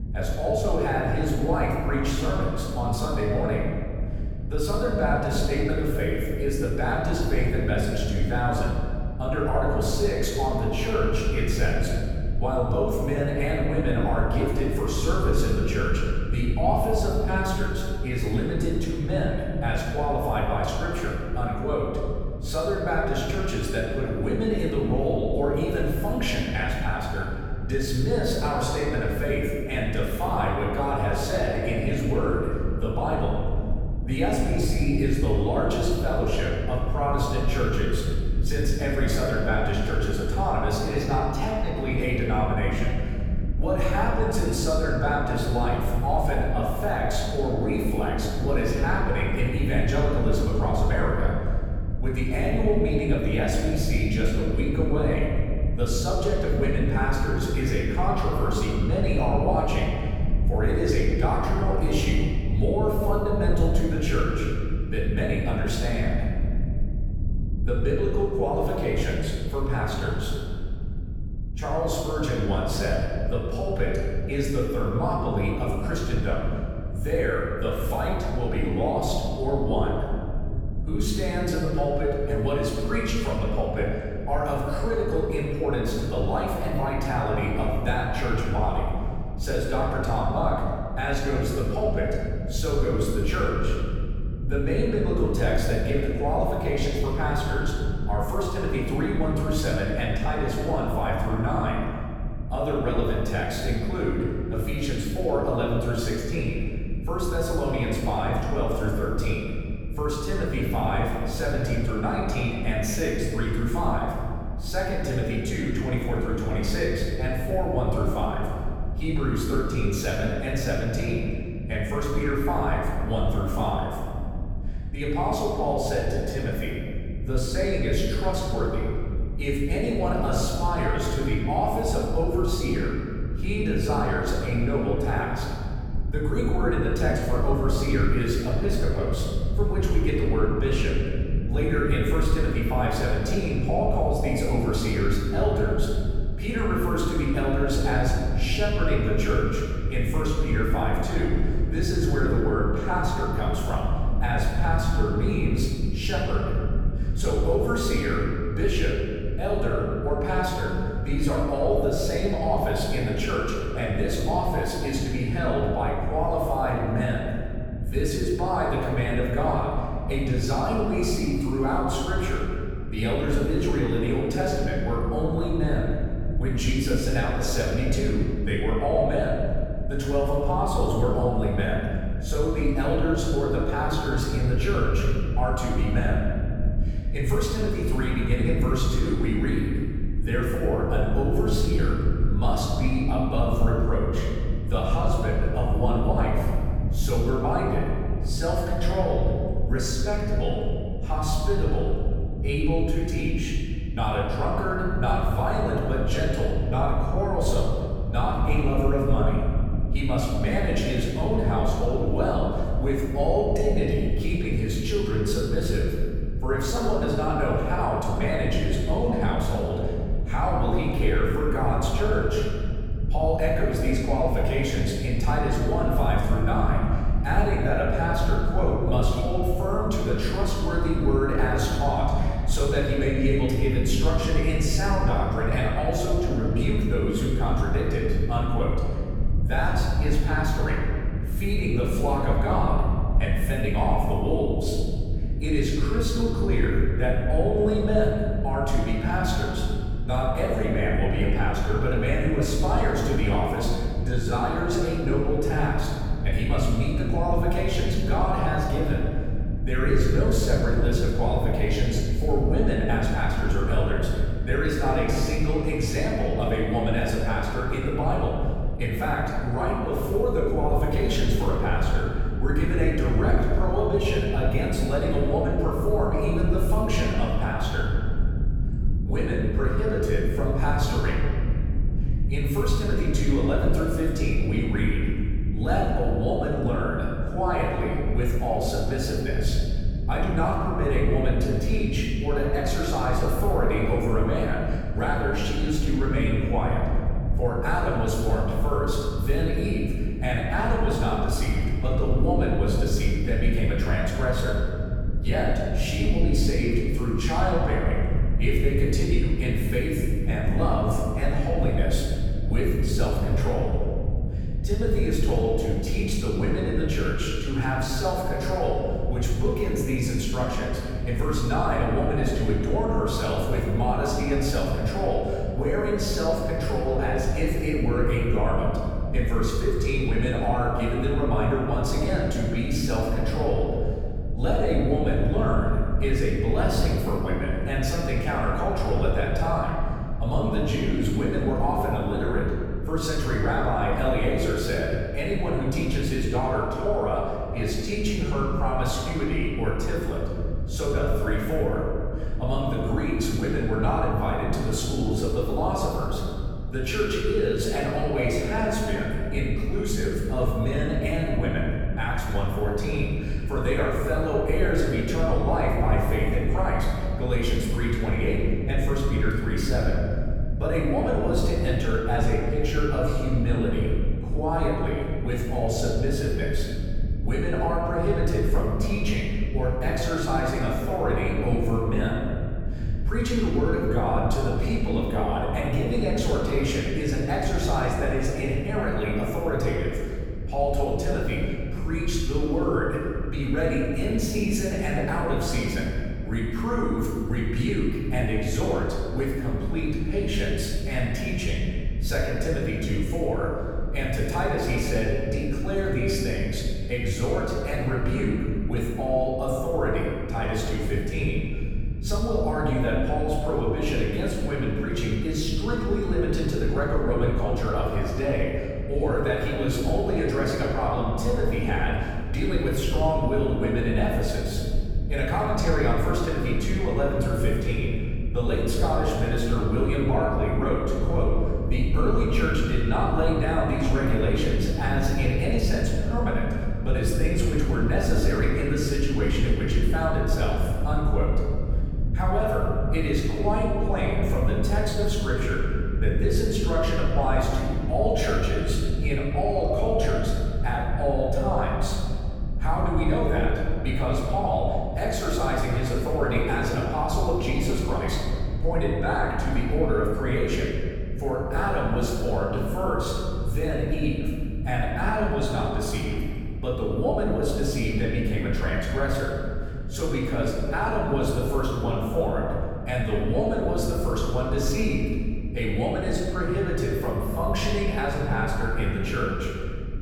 has also had his wife preach sermons on Sunday morning the southern baptist statement of faith is the baptist faith and message 2000 under article 6 on the church it says while both men and women are gifted for service in the church the office of pastors is limited to men as qualified by scripture Unquote. southern baptist churches that put women in the role or even function as pastor dismiss our statement of faith and defy what god has said in his word the bible the SBC is the largest fellowship of Protestant churches. Since every Southern Baptist church is autonomous, it is not technically a denomination. What happens in Southern Baptist life often affects or reflects what is happening in evangelicalism across America. With the annual meeting of the SBC just a week away, the subject of women pastors is a controversy many are watching. For it is a doctrinal issue more fundamental to the church than many understand. The Biblical Qualifications for Pastors Charles Spurgeon once said The pulpit is the thermopylae of Christendom. There the fight will be lost or won. Who stands in the pulpit and what is preached from the pulpit are of critical importance to the life and vitality of that church body says dr tom buck as goes the pulpit so goes the church the main biblical texts that give the qualifications for pastors are 1 timothy 3 1 through 7 and titus 1 5 through 9 other relevant texts include ephesians 4:11 through 16 1 thessalonians 5:12 through 13 1 timothy 5 17 through 19 and 6 3 through 5 2 timothy 2:24 through 26 and 4 1 through 5 Hebrews 13:7 7 and 17 and 1 Peter 5:1 through 5. The apostle Paul said to Timothy, "The saying is trustworthy. If anyone aspires to the office of overseer, he desires a noble task." The Greek word in the text for overseer is episkopos, from which we get the word bishop. Later in 1 Timothy 5:17, Paul calls these overseers elders. Peter refers to the elders as shepherding the church in 1 Peter 5:2. This is where the word pastor comes from, as pastor means shepherd. So overseer, bishop, elder, or pastor, these are all the same office in the church, and this office is to be held by qualified men. This is by the command of God, a design we see throughout scripture. The elders of Israel in the Old Testament were only men. When Jesus sent out the 72, they were all men. The 12 apostles were only men. So the elders or the pastors in the church are to be men. In 1 Timothy 3, beginning in verse 2, we read Therefore, an overseer must be above reproach, the husband of one wife, sober minded, self controlled, respectable, hospitable, able to teach. Not a drunkard, not violent but gentle, not quarrelsome, not a lover of money. He must manage his own household well, with all dignity, keeping his children submissive. For if someone does not know how to manage his own household, how will he care for God's church? Paul echoes these qualifications in Titus 1 5 through 9, adding that a pastor, quote, must hold firm to the trustworthy word as taught, so that he may be able to give instruction in sound doctrine and also to rebuke those who contradict it, unquote. That is pastoring, feeding the flock of God, and fending off the wolves. It is crystal clear that only men are to be pastors. Not every man will be a pastor, but a man who aspires to the office desires a noble task, and he must meet the qualifications God has given. There is no separate list of qualifications for women as pastors or elders. There is not a single example of a woman as a pastor in the Bible. In fact, right before the qualifications for a pastor, we're given a direct prohibition against letting a woman perform even the function of pastor. Women prohibited from pastoring. In 1 Timothy 2:11 through15 we read: "Let a woman learn quietly with all submissiveness. I do not permit a woman to teach or to exercise authority over a man, rather she is to remain quiet. For Adam was formed first, then Eve, and Adam was not deceived, but the woman was deceived and became a transgressor. Yet she will be saved through childbearing. If they continue in faith and love and holiness with self control. Timothy is told to teach the women in the church to have self control, which bookends these instructions. In verse 9, a woman is to adorn herself with modesty and self control, wearing self control as if it were a garment. In verse 15, women are given the reminder once again to be self controlled. Let a woman learn. Is a blessing for women and something countercultural at that time. Among the Jews, women were often illiterate. First century Rabbi Eliezer said anyone who teaches his daughter Torah is teaching her promiscuity or tiflit. Soda 3 4. Among the Greeks, women were not invited to the schools of the philosophers. The church is and always has been inclusive of men and women. Acts 1:14, for they are fellow heirs of eternal life by faith in Christ. Galatians 3:28 and 1 Peter 3:7. But a woman was to enter as a picture of humility, quietly with all submissiveness. Women are prohibited from teaching or exercising authority over men. Preaching the word of God to the people of God and giving exhortation is an exercise that is inherently authoritative. Paul told Timothy, preach the word, be ready in season and out of season, reprove, rebuke and exhort with complete patience and teaching. 2 Timothy 2:4 2, And to Titus he said, declare these things, exhort and rebuke with all authority. Titus 2:15 some will argue that Paul's prohibition against women preaching is strictly limited to the Greco-Roman culture of his day, or that he was only addressing a problem Timothy had dealing with strong-willed women in Ephesus. In a commentary on 1 Timothy 2, 11-15, the late Scottish minister William Barclay wrote, quote, The early church did not lay down these regulations as in any sense permanent, but as things which were necessary in the situation in which it found itself." Unquote. However, it is quite plain from the text of Scripture that this instruction applies to all churches in all cultures at all times. How do we know that? Because Paul, exercising his authority as an apostle of Jesus Christ, pointed back to the order of creation. For Adam was formed first, then Eve, and Adam was not deceived, but the woman was deceived and became a transgressor so because adam was the first one formed and the woman was the first one deceived a woman is prohibited from functioning as a pastor in the church